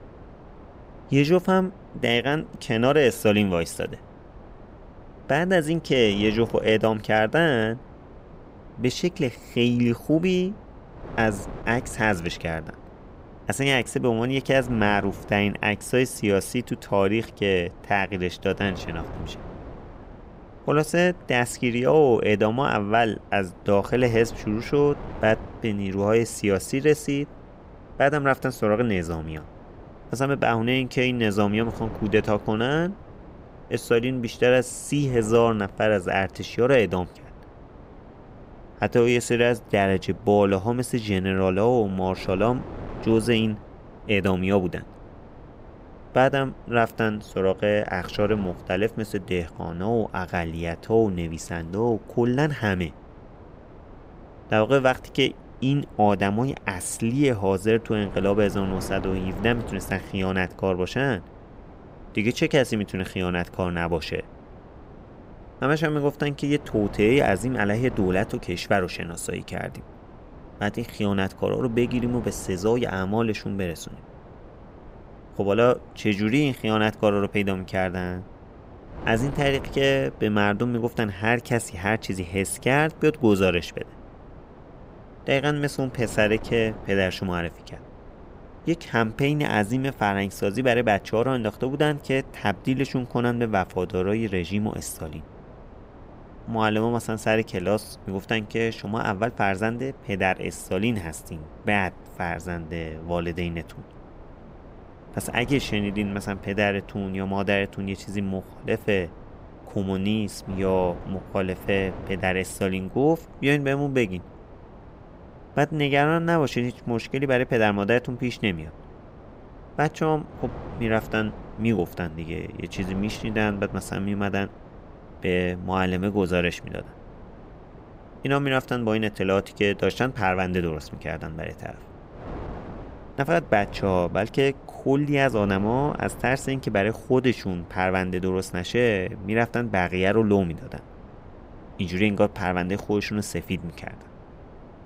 یه جوف هم دقیقا کنار استالین وایستاده بعد از اینکه که یه جوف رو اعدام کردن به شکل خیلی خوبی از عکس حذفش کردن اصلا این عکس به عنوان یکی از معروفترین ترین سیاسی تو تاریخ که تغییرش دادن شناخته میشه خلاصه دستگیری ها و اعدام ها اول از داخل حزب شروع شد بعد به نیروهای سیاسی رسید بعدم رفتن سراغ نظامی ها مثلا به بهونه اینکه این نظامی ها میخوان کودتا کنن استالین بیشتر از سی هزار نفر از ارتشی ها را اعدام کرد حتی و یه سری از درجه بالا ها مثل جنرال ها و مارشال ها جز این اعدامی بودند. بعدم رفتن سراغ اخشار مختلف مثل دهقان ها و اقلیت ها و نویسنده و کلن همه در واقع وقتی که این آدمای اصلی حاضر تو انقلاب 1917 میتونستن خیانتکار باشن دیگه چه کسی میتونه خیانتکار نباشه؟ همش هم می میگفتن که یه توطعه عظیم علیه دولت و کشور رو شناسایی کردیم بعد این خیانتکارا رو بگیریم و به سزای اعمالشون برسونیم خب حالا چجوری این خیانتکارا رو پیدا میکردن؟ از این طریق که به مردم میگفتن هر کسی هر چیزی حس کرد بیاد گزارش بده دقیقا مثل اون پسره که پدرش معرفی کرد یک کمپین عظیم فرنگسازی برای بچه ها رو انداخته بودند که تبدیلشون کنند به وفادارای رژیم و استالین. معلم مثلا سر کلاس میگفتن که شما اول فرزند پدر استالین هستین بعد فرزند والدینتون پس اگه شنیدین مثلا پدرتون یا مادرتون یه چیزی مخالف کمونیسم یا مخالف پدر استالین گفت بیاین بهمون بگین بعد نگران نباشین هیچ مشکلی برای پدر مادرتون پیش نمیاد بچه‌ها خب میرفتن میگفتن دیگه یه چیزی میشنیدن بعد مثلا میمدن به معلمه گزارش میدادن اینا میرفتن با این اطلاعاتی که داشتن پرونده درست میکردن برای طرف نه فقط بچه ها بلکه کلی از آنما از ترس اینکه برای خودشون پرونده درست نشه میرفتن بقیه رو لو میدادن اینجوری انگار پرونده خودشون رو سفید میکردن